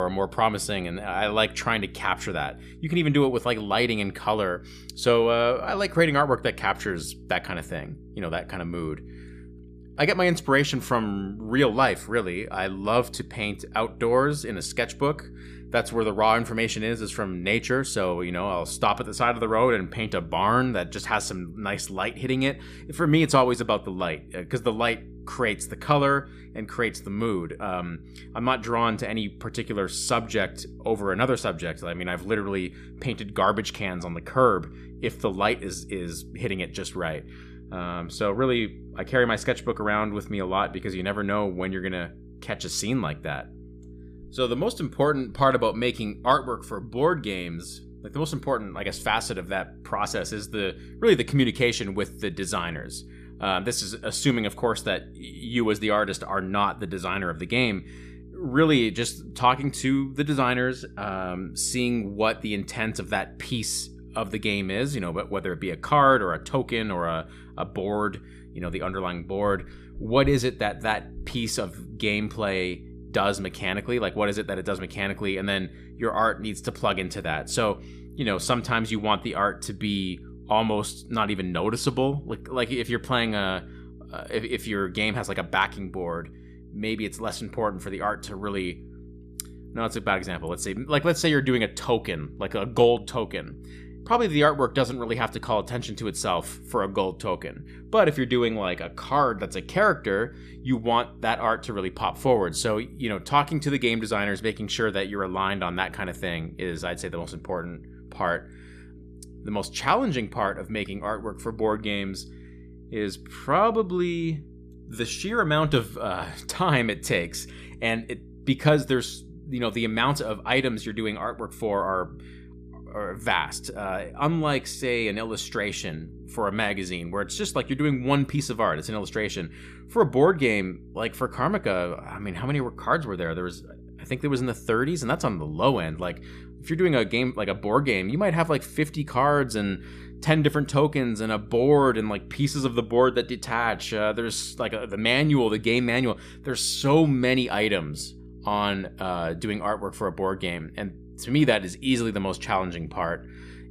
or more promising and i like trying to capture that you can even do it with like lighting and color so uh, i like creating artwork that captures that kind of thing you know that kind of mood i get my inspiration from real life really i love to paint outdoors in a sketchbook that's where the raw information is is from nature so you know i'll stop at the side of the road and paint a barn that just has some nice light hitting it for me it's always about the light because the light creates the color and creates the mood um, i'm not drawn to any particular subject over another subject i mean i've literally painted garbage cans on the curb if the light is is hitting it just right um, so really i carry my sketchbook around with me a lot because you never know when you're going to catch a scene like that so the most important part about making artwork for board games like the most important i guess facet of that process is the really the communication with the designers uh, this is assuming of course that you as the artist are not the designer of the game really just talking to the designers um, seeing what the intent of that piece of the game is you know whether it be a card or a token or a, a board you know the underlying board what is it that that piece of gameplay does mechanically like what is it that it does mechanically and then your art needs to plug into that so you know sometimes you want the art to be almost not even noticeable like like if you're playing a uh, if if your game has like a backing board maybe it's less important for the art to really no it's a bad example let's say like let's say you're doing a token like a gold token Probably the artwork doesn't really have to call attention to itself for a gold token, but if you're doing like a card that's a character, you want that art to really pop forward. So you know, talking to the game designers, making sure that you're aligned on that kind of thing is, I'd say, the most important part. The most challenging part of making artwork for board games is probably the sheer amount of uh, time it takes, and it because there's you know the amount of items you're doing artwork for are or vast uh, unlike say an illustration for a magazine where it's just like you're doing one piece of art it's an illustration for a board game like for karmica i mean how many cards were there there was i think there was in the 30s and that's on the low end like if you're doing a game like a board game you might have like 50 cards and 10 different tokens and a board and like pieces of the board that detach uh, there's like a, the manual the game manual there's so many items on uh, doing artwork for a board game and to me, that is easily the most challenging part,